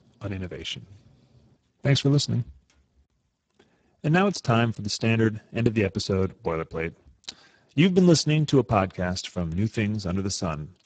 On innovation. Thanks for listening. And now it's time for the standard end of the episode boilerplate. You've been listening to a podcast from New Things Under the Sun,